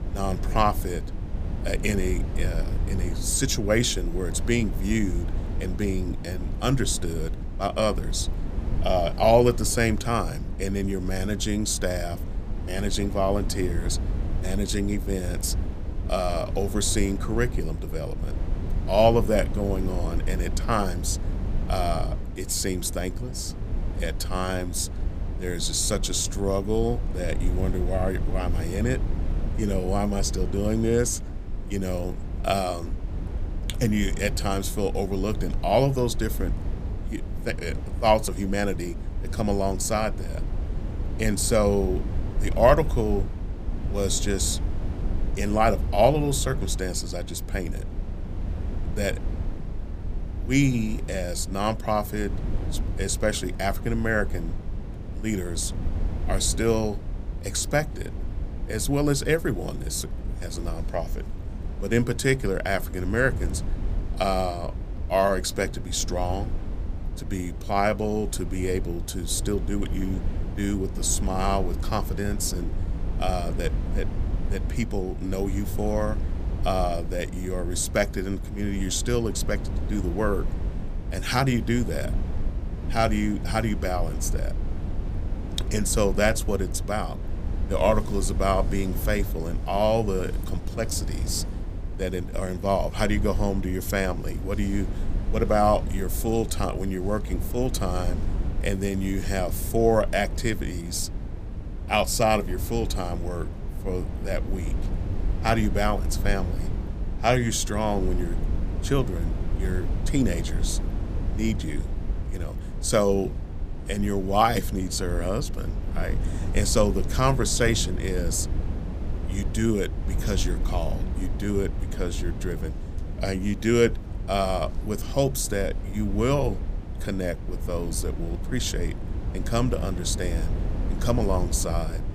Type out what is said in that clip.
nonprofit uh, in a uh, in a situation where it's being viewed and being and understood by others uh, all at the same time. And then you're managing staff, managing volunteers, managing events, uh, overseeing curriculum development, all of that going on. And at times, uh, it seems thankless. At times, there's just such a struggle that you wonder why, why am I in it? You know, why am I still doing this? You know. Um, and you at times feel overlooked in all of those different th- thoughts of humanity that come alongside that. And so the article was just in light of all of those circumstances I just painted that we as nonprofit especially African American leaders are still expected as well as everyone is, as a nonprofit but in particular, African Americans uh, are expected to be strong, to be pliable, to be able to still do what you do with the smile, with confidence, and uh, that, that that people know you for, uh, that you are respected in the community. You're still expected to do the work, and how do you do that? How do you how do you balance that? And so that's what it's about. The article is about being faithful in all the complexities that are involved how do you go home to your family what do you what about your full time when you're working full time and then you have four activities outside of your full time work for that week how do you balance family how are you strong when your children your teenagers need you you know so and your wife needs her husband right and so the conversation is you do it because you're called. You do it because you're driven. Uh, you do it uh, with hopes that you will connect with those that will appreciate and come to understand and come alongside